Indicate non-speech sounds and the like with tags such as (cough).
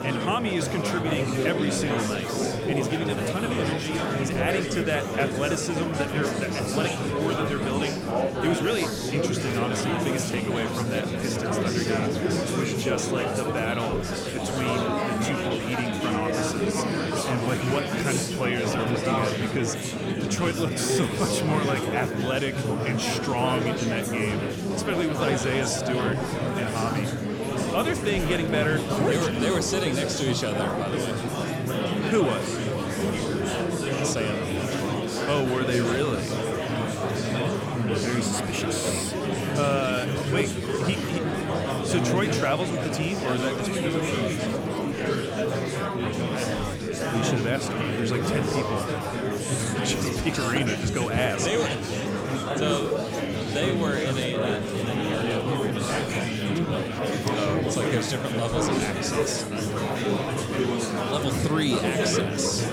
and hami That's is it. contributing yeah. every single night and he's giving them a ton of energy he's adding to that athleticism that they're the athletic core that they're building it was really interesting honestly the biggest takeaway from that pistons thunder game was just like the battle between the two competing front offices And like what kind of players they're looking at because Detroit looked so much more like athletic and strong in that game, especially with Isaiah Stewart and Hami. Other thing getting better, they were were sitting next to each other, by the way, at the game. Who was Sam and Troy? Oh, were they really? Mm -hmm. Mm, Very suspicious. Uh, Wait, he he, (laughs) so Troy travels with the team, or is that just because it was OKC? I have no idea. Well, you should have asked them. Have there's no like ten story. people in just peak arena. Just go ask. (laughs) they were so they were in a in an area of the arena that I couldn't go to. Oh, it's okay. so like there's different levels of access. I'm uh, level three access.